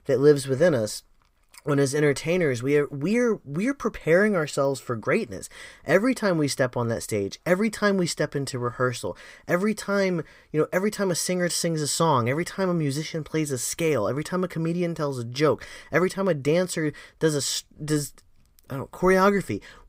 that lives within us? When as entertainers, we are we are we are preparing ourselves for greatness every time we step on that stage, every time we step into rehearsal, every time you know, every time a singer sings a song, every time a musician plays a scale, every time a comedian tells a joke, every time a dancer does a does know, choreography,